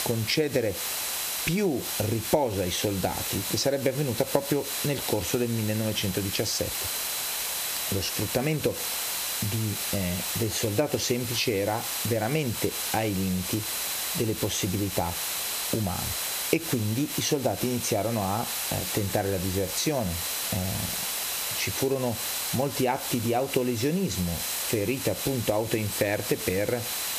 concedere più riposo ai soldati che sarebbe avvenuta proprio nel corso del 1917. Lo sfruttamento di, eh, del soldato semplice era veramente ai limiti delle possibilità umane e quindi i soldati iniziarono a eh, tentare la diserzione eh, ci furono molti atti di autolesionismo ferite appunto autoinferte per eh,